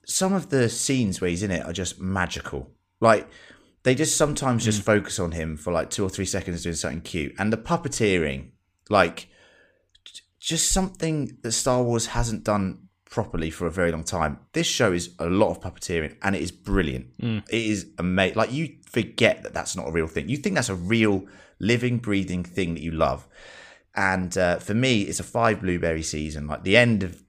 some of the scenes where he's in it are just magical like they just sometimes mm. just focus on him for like two or three seconds doing something cute and the puppeteering like just something that star wars hasn't done properly for a very long time this show is a lot of puppeteering and it is brilliant mm. it is amazing like you forget that that's not a real thing you think that's a real living breathing thing that you love and uh, for me, it's a five blueberry season, like the end of